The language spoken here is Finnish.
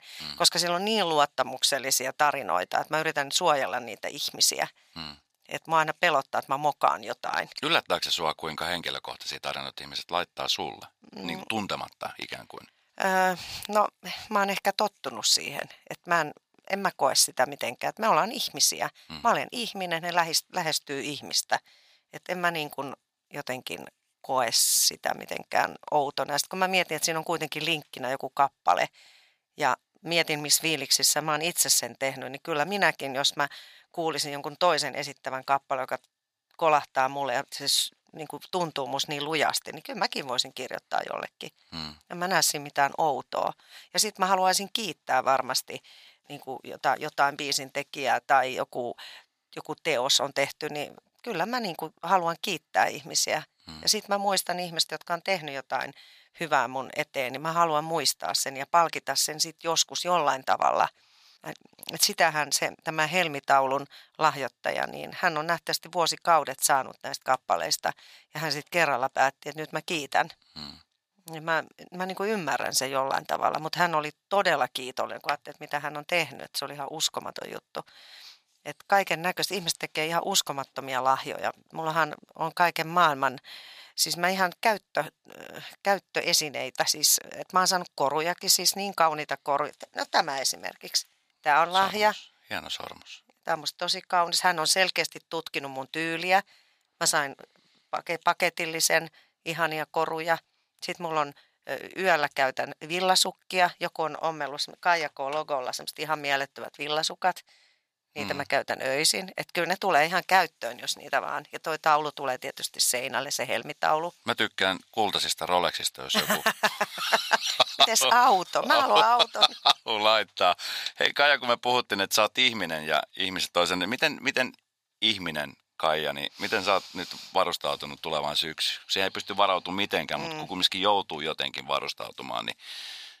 mm. koska sillä on niin luottamuksellisia tarinoita, että mä yritän suojella niitä ihmisiä. Mm. Että mä aina pelottaa, että mä mokaan jotain. Yllättääkö se sua, kuinka henkilökohtaisia tarinoita ihmiset laittaa sulla? Mm. Niin tuntematta ikään kuin. Öö, no mä oon ehkä tottunut siihen, että mä en, en, mä koe sitä mitenkään, että me ollaan ihmisiä. Hmm. Mä olen ihminen ne lähestyy ihmistä, että en mä niin jotenkin koe sitä mitenkään outona. Sit kun mä mietin, että siinä on kuitenkin linkkinä joku kappale ja mietin missä viiliksissä mä oon itse sen tehnyt, niin kyllä minäkin, jos mä kuulisin jonkun toisen esittävän kappaleen, joka kolahtaa mulle ja siis se niin tuntuu musta niin lujasti, niin kyllä mäkin voisin kirjoittaa jollekin. Ja hmm. mä näe siinä mitään outoa. Ja sit mä haluaisin kiittää varmasti niin jotain biisintekijää tai joku, joku teos on tehty, niin kyllä mä niin haluan kiittää ihmisiä. Hmm. Ja sit mä muistan ihmistä, jotka on tehnyt jotain hyvää mun eteen, niin mä haluan muistaa sen ja palkita sen sitten joskus jollain tavalla. Että sitähän se tämä Helmitaulun lahjoittaja, niin hän on nähtävästi vuosikaudet saanut näistä kappaleista. Ja hän sitten kerralla päätti, että nyt mä kiitän. Hmm. Ja mä mä niin ymmärrän se jollain tavalla, mutta hän oli todella kiitollinen, kun ajatteet, mitä hän on tehnyt. Se oli ihan uskomaton juttu. Et kaiken näköistä ihmiset tekee ihan uskomattomia lahjoja. Mullahan on kaiken maailman, siis mä ihan käyttö, käyttöesineitä, siis et mä oon saanut korujakin, siis niin kauniita koruja. No tämä esimerkiksi. Tämä on lahja. Hieno sormus. Tämä on musta tosi kaunis. Hän on selkeästi tutkinut mun tyyliä. Mä sain paketillisen ihania koruja. Sitten mulla on yöllä käytän villasukkia. Joku on ommellut Kaija K. Logolla ihan miellettyvät villasukat. Niitä mä käytän öisin. Että kyllä ne tulee ihan käyttöön, jos niitä vaan. Ja toi taulu tulee tietysti seinälle, se helmitaulu. Mä tykkään kultaisista Rolexista, jos joku... Mites auto? Mä haluan Haluan laittaa. Hei Kaija, kun me puhuttiin, että sä oot ihminen ja ihmiset niin miten, miten ihminen, Kaija, niin miten sä oot nyt varustautunut tulevaan syksyyn? Siihen ei pysty varautumaan mitenkään, mm. mutta kumminkin joutuu jotenkin varustautumaan. Niin,